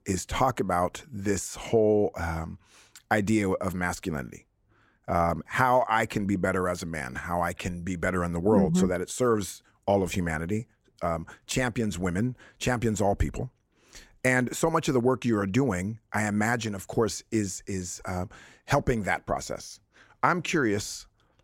is talk about this whole um, idea of masculinity um, how I can be better as a man, how I can be better in the world mm-hmm. so that it serves all of humanity, um, champions women, champions all people. And so much of the work you are doing, I imagine, of course, is, is uh, helping that process. I'm curious